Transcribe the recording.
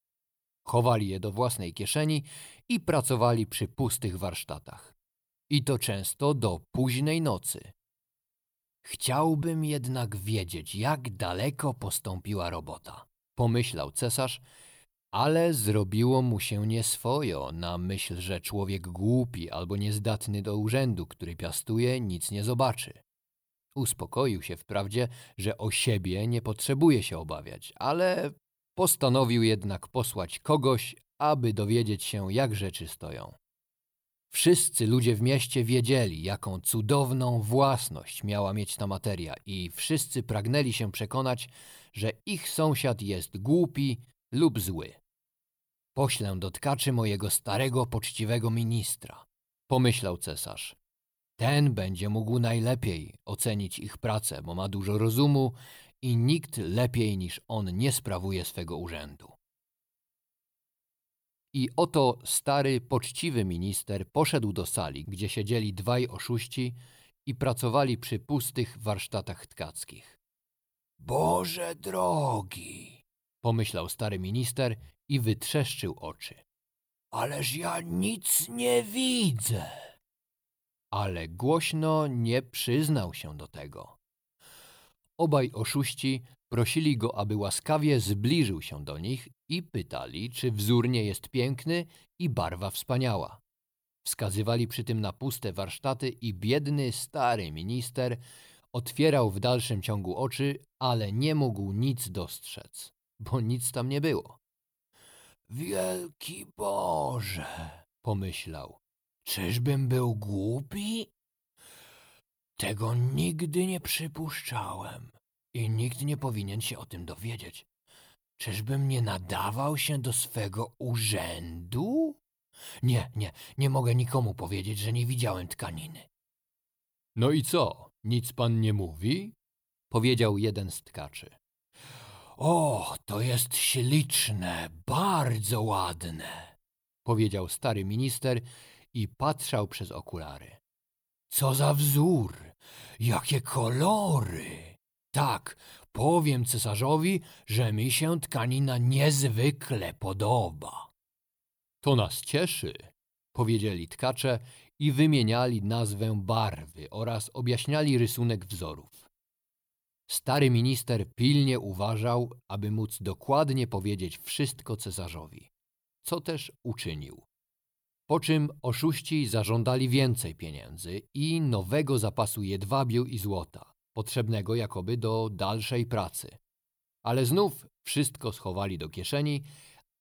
Chowali je do własnej kieszeni i pracowali przy pustych warsztatach. I to często do późnej nocy. Chciałbym jednak wiedzieć, jak daleko postąpiła robota pomyślał cesarz. Ale zrobiło mu się nieswojo na myśl, że człowiek głupi albo niezdatny do urzędu, który piastuje, nic nie zobaczy. Uspokoił się wprawdzie, że o siebie nie potrzebuje się obawiać, ale postanowił jednak posłać kogoś, aby dowiedzieć się, jak rzeczy stoją. Wszyscy ludzie w mieście wiedzieli, jaką cudowną własność miała mieć ta materia i wszyscy pragnęli się przekonać, że ich sąsiad jest głupi lub zły. Poślę do tkaczy mojego starego, poczciwego ministra. Pomyślał cesarz. Ten będzie mógł najlepiej ocenić ich pracę, bo ma dużo rozumu i nikt lepiej niż on nie sprawuje swego urzędu. I oto stary, poczciwy minister poszedł do sali, gdzie siedzieli dwaj oszuści i pracowali przy pustych warsztatach tkackich. Boże drogi! Pomyślał stary minister i wytrzeszczył oczy. Ależ ja nic nie widzę! Ale głośno nie przyznał się do tego. Obaj oszuści prosili go, aby łaskawie zbliżył się do nich i pytali, czy wzór nie jest piękny i barwa wspaniała. Wskazywali przy tym na puste warsztaty i biedny stary minister otwierał w dalszym ciągu oczy, ale nie mógł nic dostrzec. Bo nic tam nie było. Wielki Boże, pomyślał, czyżbym był głupi? Tego nigdy nie przypuszczałem i nikt nie powinien się o tym dowiedzieć. Czyżbym nie nadawał się do swego urzędu? Nie, nie, nie mogę nikomu powiedzieć, że nie widziałem tkaniny. No i co, nic pan nie mówi? powiedział jeden z tkaczy. O, to jest śliczne, bardzo ładne, powiedział stary minister i patrzał przez okulary. Co za wzór, jakie kolory. Tak, powiem cesarzowi, że mi się tkanina niezwykle podoba. To nas cieszy, powiedzieli tkacze i wymieniali nazwę barwy oraz objaśniali rysunek wzorów. Stary minister pilnie uważał, aby móc dokładnie powiedzieć wszystko cesarzowi, co też uczynił. Po czym oszuści zażądali więcej pieniędzy i nowego zapasu jedwabiu i złota, potrzebnego jakoby do dalszej pracy. Ale znów wszystko schowali do kieszeni,